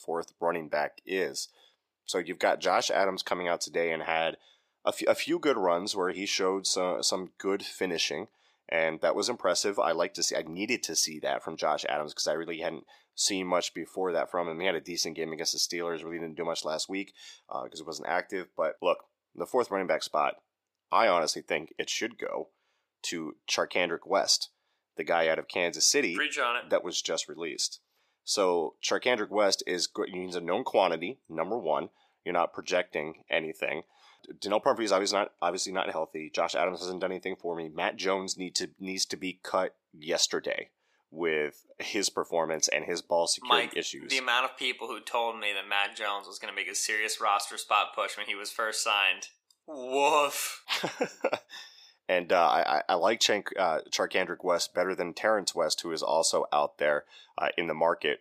fourth running back is. So you've got Josh Adams coming out today and had a, f- a few good runs where he showed some, some good finishing, and that was impressive. I like to see. I needed to see that from Josh Adams because I really hadn't seen much before that from him. He had a decent game against the Steelers. Really didn't do much last week because uh, he wasn't active. But look, the fourth running back spot, I honestly think it should go to Charcandrick West, the guy out of Kansas City on it. that was just released. So Charkandrick West is he a known quantity. Number one, you're not projecting anything. D- Darnell Pumphrey is obviously not, obviously not healthy. Josh Adams hasn't done anything for me. Matt Jones need to needs to be cut yesterday. With his performance and his ball security issues. The amount of people who told me that Matt Jones was gonna make a serious roster spot push when he was first signed. Woof. and uh, I, I like Ch- uh, Charkandrick West better than Terrence West, who is also out there uh, in the market.